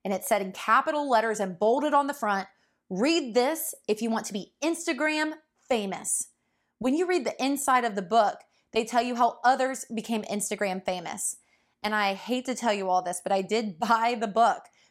and it said in capital letters and bolded on the front Read this if you want to be Instagram famous. When you read the inside of the book, they tell you how others became Instagram famous. And I hate to tell you all this, but I did buy the book